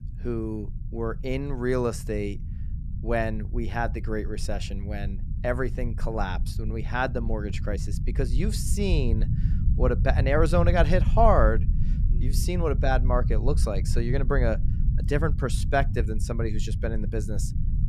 who were in real estate when we had the great recession when everything collapsed when we had the mortgage crisis because you've seen what a bad and arizona got hit hard mm-hmm. you've seen what a bad market looks like so you're going to bring a, a different perspective than somebody who's just been in the business